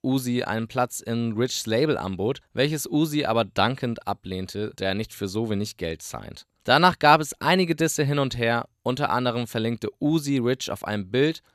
Uzi einen Platz in Richs Label anbot, welches Uzi aber dankend ablehnte, der er nicht für so wenig Geld zahlt Danach gab es einige Disse hin und her, unter anderem verlinkte Uzi Rich auf einem Bild